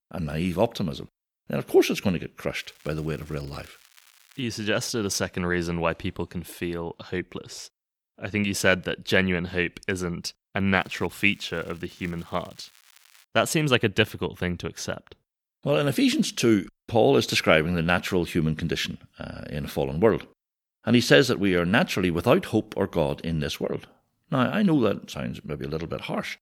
a naive optimism, then of course it's going to get crushed by the weight of real life. You suggested a second reason why people can feel hopeless. I think you said that genuine hope isn't a natural feature of the human heart. That seems like a difficult thing to accept. Well, in Ephesians 2, Paul is describing the natural human condition uh, in a fallen world. And he says that we are naturally without hope or God in this world. Now, I know that sounds maybe a little bit harsh,